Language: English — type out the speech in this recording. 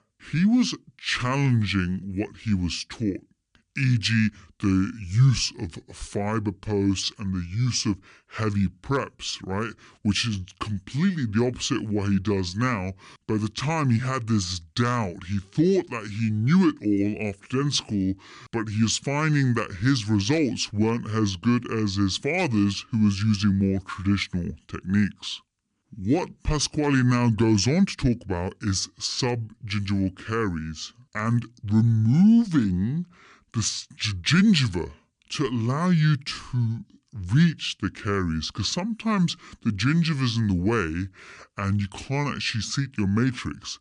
he was challenging what he was taught. E.g., the use of fiber posts and the use of heavy preps, right? Which is completely the opposite of what he does now. By the time he had this doubt, he thought that he knew it all after dental school, but he was finding that his results weren't as good as his father's, who was using more traditional techniques. What Pasquale now goes on to talk about is subgingival caries and removing the g- gingiva. To allow you to reach the caries, because sometimes the gingiva is in the way and you can't actually seat your matrix.